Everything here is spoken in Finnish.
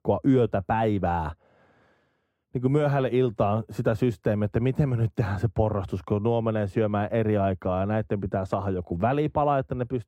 yötä päivää. Niin kuin myöhälle iltaan sitä systeemiä, että miten me nyt tehdään se porrastus, kun nuo menee syömään eri aikaa ja näiden pitää saada joku välipala, että ne